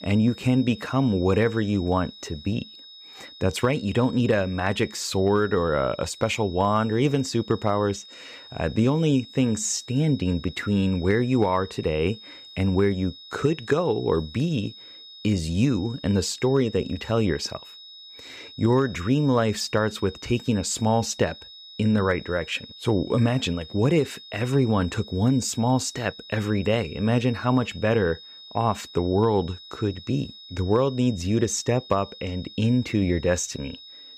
and you can become whatever you want to be. That's right, you don't need a magic sword or a special wand or even superpowers. Uh, the only thing standing between where you are today and where you could go or be is you and the story that you tell yourself. Your dream life starts with taking a small step in the right direction. So imagine, like, what if everyone took one small step every day? Imagine how much better. Off the world could be. The world needs you to step up and into your destiny.